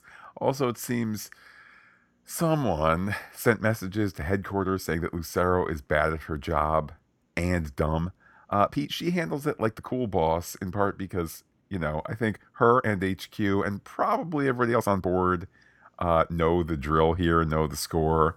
Also, it seems someone sent messages to headquarters saying that Lucero is bad at her job and dumb. Uh, pete she handles it like the cool boss in part because you know i think her and hq and probably everybody else on board uh, know the drill here know the score